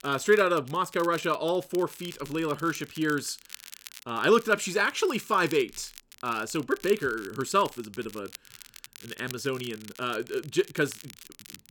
straight out of Moscow, Russia, all four feet of Layla Hirsch appears. Uh, I looked it up. She's actually 5'8". Uh, so Britt Baker herself is a bit of a an Amazonian, uh, j- cause,